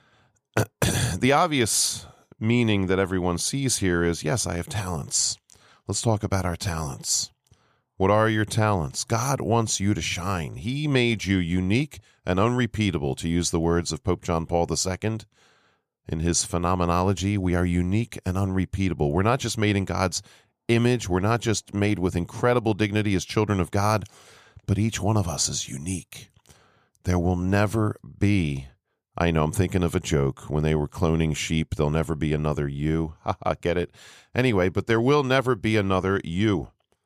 the obvious. Meaning that everyone sees here is yes, I have talents. Let's talk about our talents. What are your talents? God wants you to shine, He made you unique and unrepeatable. To use the words of Pope John Paul II in his phenomenology, we are unique and unrepeatable. We're not just made in God's image, we're not just made with incredible dignity as children of God, but each one of us is unique. There will never be i know i'm thinking of a joke when they were cloning sheep there'll never be another you ha get it anyway but there will never be another you